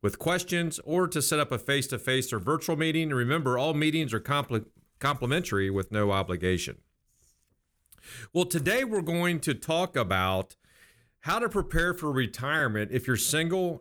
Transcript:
With questions or to set up a face-to-face or virtual meeting. And remember, all meetings are compl- complimentary with no obligation. Well, today we're going to talk about how to prepare for retirement if you're single